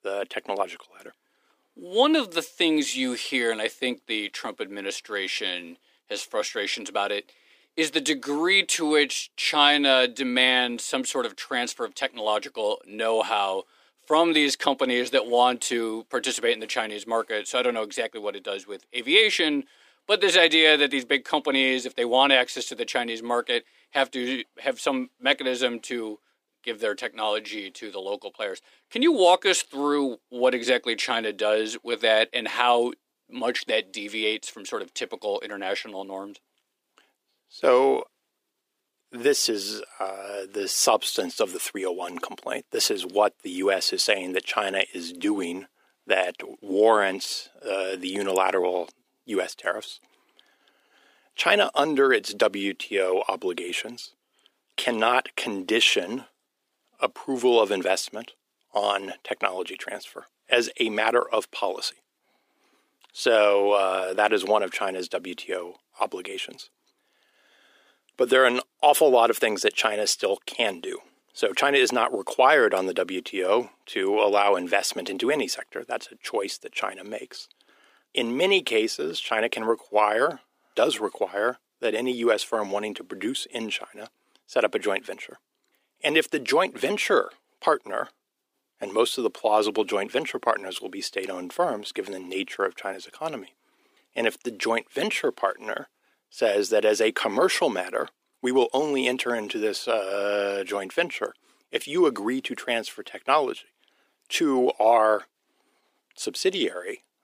the technological ladder. One of the things you hear, and I think the Trump administration has frustrations about it, is the degree to which China demands some sort of transfer of technological know how from these companies that want to participate in the Chinese market. So I don't know exactly what it does with aviation, but this idea that these big companies, if they want access to the Chinese market, have to have some mechanism to. Give their technology to the local players. Can you walk us through what exactly China does with that and how much that deviates from sort of typical international norms? So, this is uh, the substance of the 301 complaint. This is what the US is saying that China is doing that warrants uh, the unilateral US tariffs. China, under its WTO obligations, cannot condition. Approval of investment on technology transfer as a matter of policy. So uh, that is one of China's WTO obligations. But there are an awful lot of things that China still can do. So China is not required on the WTO to allow investment into any sector. That's a choice that China makes. In many cases, China can require, does require, that any US firm wanting to produce in China set up a joint venture. And if the joint venture partner, and most of the plausible joint venture partners will be state owned firms given the nature of China's economy, and if the joint venture partner says that as a commercial matter, we will only enter into this uh, joint venture, if you agree to transfer technology to our subsidiary